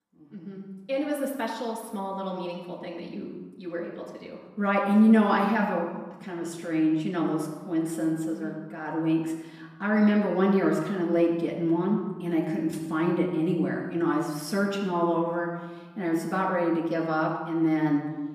And it was a special, small, little, meaningful thing that you you were able to do. Right. And you know, I have a kind of a strange, you know, those coincidences mm-hmm. or God winks. I remember one year I was kind of late getting one, and I couldn't find it anywhere. You know, I was searching all over, and I was about ready to give up, and then.